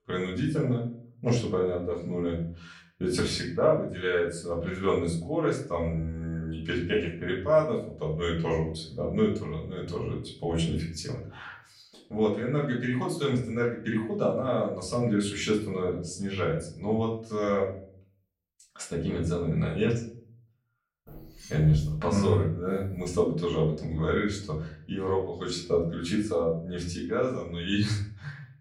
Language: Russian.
принудительно, ну, чтобы они отдохнули. Ветер всегда выделяется определенная скорость, там, ни перед каких перепадов. Вот одно и то же вот всегда, одно и то же, одно и то же, это, типа, очень эффективно. И вот, энергопереход, стоимость энергоперехода, она на самом деле существенно снижается. Но вот с такими ценами на нефть конечно по 40, ну. да мы с тобой тоже об этом говорили что Европа хочет отключиться от нефти и газа но ей